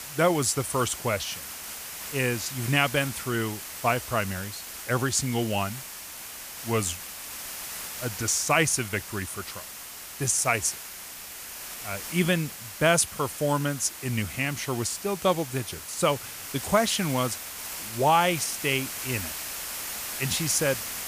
that was the first question is you've now been through five primaries every single one was a decisive victory for trump decisive uh, even best performance in new hampshire was still double digits. so the question was, why stay in it? and she said,